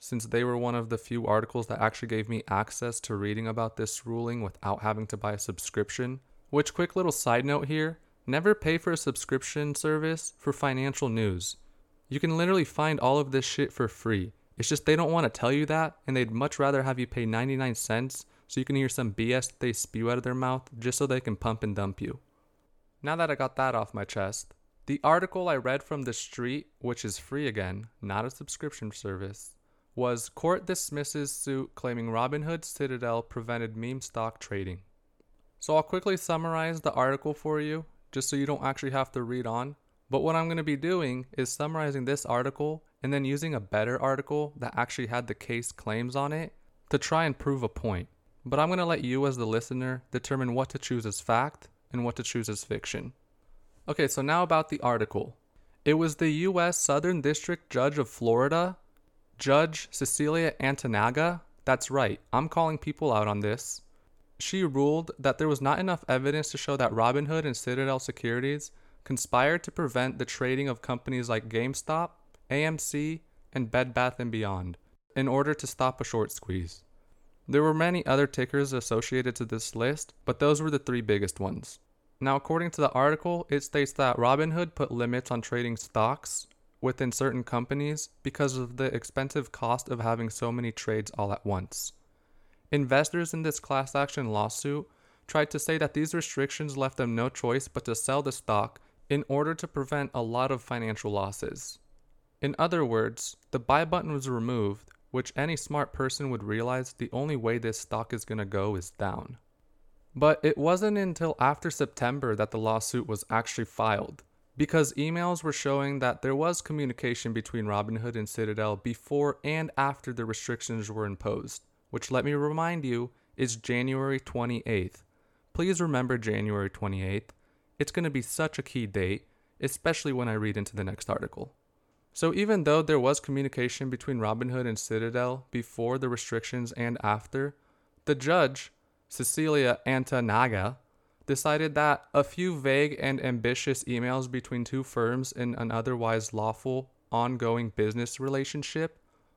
since they were one of the few articles that actually gave me access to reading about this ruling without having to buy a subscription. Which quick little side note here. Never pay for a subscription service for financial news. You can literally find all of this shit for free. It's just they don't want to tell you that and they'd much rather have you pay 99 cents so you can hear some BS they spew out of their mouth just so they can pump and dump you. Now that I got that off my chest, the article I read from The Street, which is free again, not a subscription service, was Court dismisses suit claiming Robinhood Citadel prevented meme stock trading. So I'll quickly summarize the article for you. Just so you don't actually have to read on. But what I'm gonna be doing is summarizing this article and then using a better article that actually had the case claims on it to try and prove a point. But I'm gonna let you, as the listener, determine what to choose as fact and what to choose as fiction. Okay, so now about the article. It was the US Southern District Judge of Florida, Judge Cecilia Antonaga. That's right, I'm calling people out on this. She ruled that there was not enough evidence to show that Robinhood and Citadel Securities conspired to prevent the trading of companies like GameStop, AMC, and Bed Bath & Beyond in order to stop a short squeeze. There were many other tickers associated to this list, but those were the 3 biggest ones. Now, according to the article, it states that Robinhood put limits on trading stocks within certain companies because of the expensive cost of having so many trades all at once. Investors in this class action lawsuit tried to say that these restrictions left them no choice but to sell the stock in order to prevent a lot of financial losses. In other words, the buy button was removed, which any smart person would realize the only way this stock is gonna go is down. But it wasn't until after September that the lawsuit was actually filed, because emails were showing that there was communication between Robinhood and Citadel before and after the restrictions were imposed which let me remind you is January 28th. Please remember January 28th. It's going to be such a key date especially when I read into the next article. So even though there was communication between Robin Hood and Citadel before the restrictions and after, the judge Cecilia Antanaga decided that a few vague and ambitious emails between two firms in an otherwise lawful ongoing business relationship